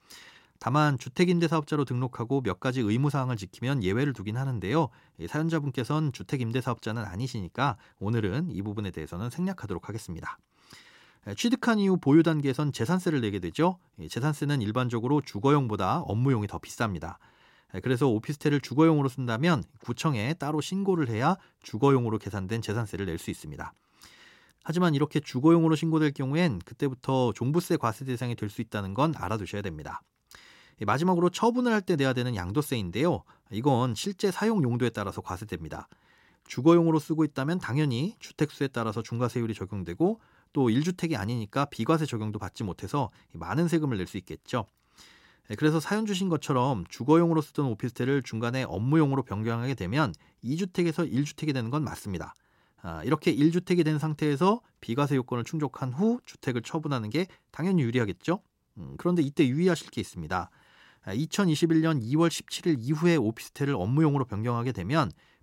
다만 주택임대사업자로 등록하고 몇 가지 의무사항을 지키면 예외를 두긴 하는데요. 사연자분께서는 주택임대사업자는 아니시니까 오늘은 이 부분에 대해서는 생략하도록 하겠습니다. 취득한 이후 보유 단계에선 재산세를 내게 되죠. 재산세는 일반적으로 주거용보다 업무용이 더 비쌉니다. 그래서 오피스텔을 주거용으로 쓴다면 구청에 따로 신고를 해야 주거용으로 계산된 재산세를 낼수 있습니다. 하지만 이렇게 주거용으로 신고될 경우엔 그때부터 종부세 과세 대상이 될수 있다는 건 알아두셔야 됩니다. 마지막으로 처분을 할때 내야 되는 양도세인데요. 이건 실제 사용 용도에 따라서 과세됩니다. 주거용으로 쓰고 있다면 당연히 주택수에 따라서 중과세율이 적용되고 또 1주택이 아니니까 비과세 적용도 받지 못해서 많은 세금을 낼수 있겠죠. 그래서 사연 주신 것처럼 주거용으로 쓰던 오피스텔을 중간에 업무용으로 변경하게 되면 2주택에서 1주택이 되는 건 맞습니다. 이렇게 1주택이 된 상태에서 비과세 요건을 충족한 후 주택을 처분하는 게 당연히 유리하겠죠? 그런데 이때 유의하실 게 있습니다. 2021년 2월 17일 이후에 오피스텔을 업무용으로 변경하게 되면